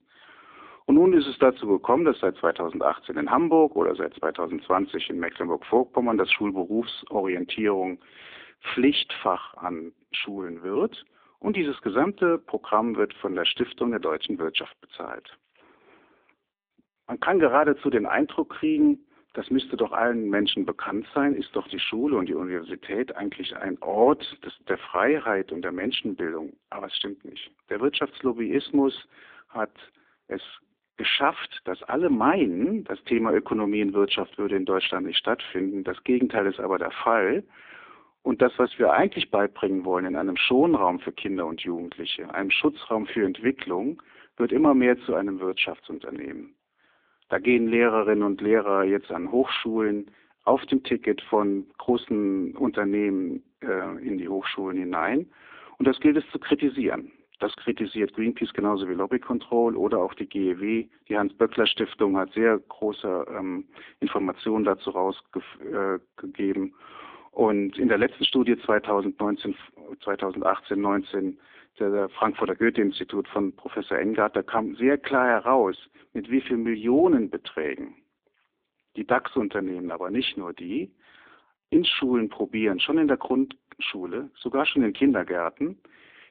Und nun ist es dazu gekommen, dass seit 2018 in Hamburg oder seit 2020 in Mecklenburg-Vorpommern das Schulberufsorientierung Pflichtfach an Schulen wird. Und dieses gesamte Programm wird von der Stiftung der Deutschen Wirtschaft bezahlt. Man kann geradezu den Eindruck kriegen, das müsste doch allen Menschen bekannt sein, ist doch die Schule und die Universität eigentlich ein Ort des, der Freiheit und der Menschenbildung. Aber es stimmt nicht. Der Wirtschaftslobbyismus hat es geschafft, dass alle meinen, das Thema Ökonomie und Wirtschaft würde in Deutschland nicht stattfinden. Das Gegenteil ist aber der Fall. Und das, was wir eigentlich beibringen wollen in einem Schonraum für Kinder und Jugendliche, einem Schutzraum für Entwicklung, wird immer mehr zu einem Wirtschaftsunternehmen. Da gehen Lehrerinnen und Lehrer jetzt an Hochschulen auf dem Ticket von großen Unternehmen in die Hochschulen hinein. Und das gilt es zu kritisieren. Das kritisiert Greenpeace genauso wie Lobby Control oder auch die GEW. Die Hans-Böckler-Stiftung hat sehr große ähm, Informationen dazu rausgegeben. Äh, Und in der letzten Studie 2019, 2018-19 2019, der, der Frankfurter Goethe-Institut von Professor Engard, da kam sehr klar heraus, mit wie vielen Millionenbeträgen die DAX-Unternehmen, aber nicht nur die, in Schulen probieren, schon in der Grundschule, sogar schon in Kindergärten.